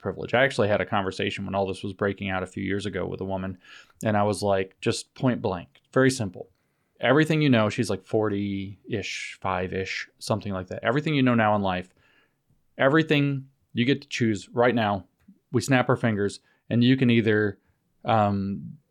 I actually had a conversation when all this was breaking out a few years ago with a woman and I was like, just point blank. Very simple. Everything you know, she's like forty ish, five ish, something like that. Everything you know now in life, everything you get to choose right now. We snap our fingers and you can either um